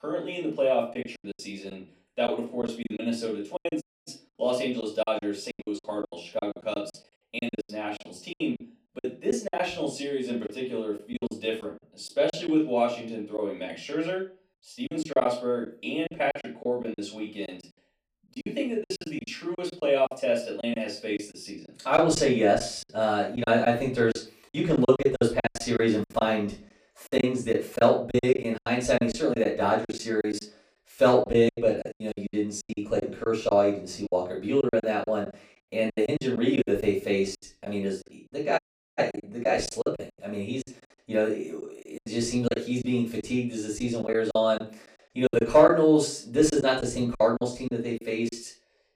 in the playoff picture this season that would of course be the minnesota twins los angeles dodgers st louis cardinals chicago cubs and this nationals team but this national series in particular feels different especially with washington throwing max scherzer Steven Strasberg and Patrick Corbin this weekend. Do you think that this is the truest playoff test Atlanta has faced this season? I will say yes. Uh, you know, I, I think there's. You can look at those past series and find things that felt big in hindsight. I mean, certainly that Dodgers series felt big, but uh, you know, you didn't see Clayton Kershaw, you didn't see Walker Bueller in that one, and the and Ryu that they faced. I mean, is the guy the guy slipping? I mean, he's you know, it just seems like he's being fatigued as the season wears on. You know the Cardinals. This is not the same Cardinals team that they faced.